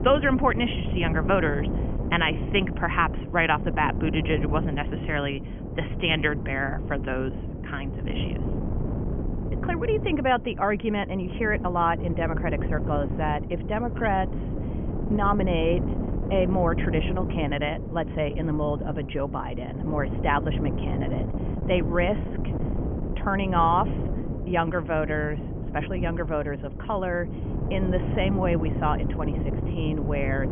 those are important issues to younger voters. And I think perhaps right off the bat, Buttigieg wasn't necessarily the standard bearer for those kinds of issues. Claire, what do you think about the argument? And you hear it a lot in Democratic circles that if Democrats nominate a more traditional candidate, let's say in the mold of a Joe Biden, a more establishment candidate, they risk turning off younger voters, especially younger voters of color in the same way we saw in 2016 where